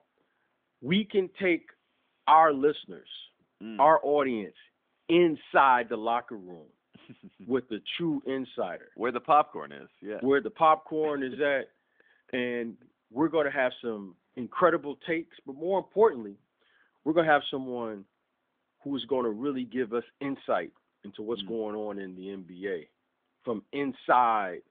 we can take our listeners, mm. our audience inside the locker room with the true insider. Where the popcorn is, yes. Where the popcorn is at and we're going to have some incredible takes, but more importantly, we're going to have someone who's going to really give us insight into what's mm. going on in the NBA. From inside,